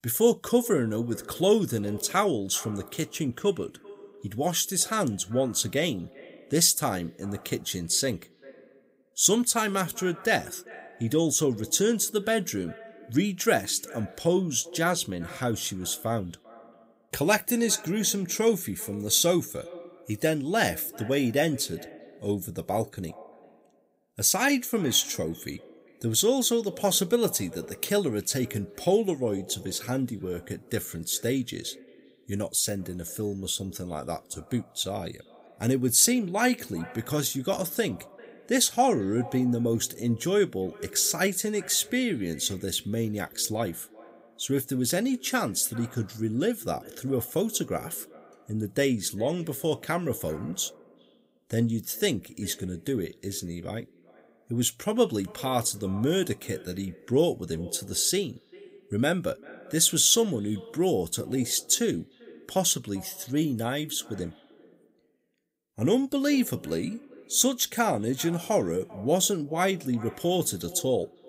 Before covering her with clothing and towels from the kitchen cupboard, he'd washed his hands once again. This time in the kitchen sink. Some time after her death, he'd also returned to the bedroom, redressed, and posed Jasmine how she was found. Collecting his gruesome trophy from the sofa, he then left the way he'd entered, over the balcony. Aside from his trophy there was also the possibility that the killer had taken polaroids of his handiwork at different stages you're not sending a film or something like that to boots are you and it would seem likely because you gotta think this horror had been the most enjoyable exciting experience of this maniac's life. so if there was any chance that he could relive that through a photograph in the days long before camera phones then you'd think he's gonna do it isn't he mike. It was probably part of the murder kit that he'd brought with him to the scene. Remember, this was someone who'd brought at least two, possibly three knives with him. And unbelievably, such carnage and horror wasn't widely reported at all.